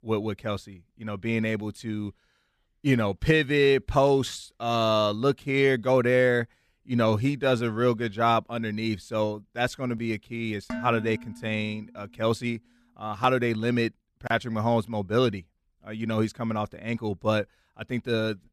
with, with Kelsey, you know, being able to, you know, pivot, post, uh, look here, go there. You know he does a real good job underneath, so that's going to be a key. Is how do they contain uh, Kelsey? Uh, how do they limit Patrick Mahomes' mobility? Uh, you know he's coming off the ankle, but I think the,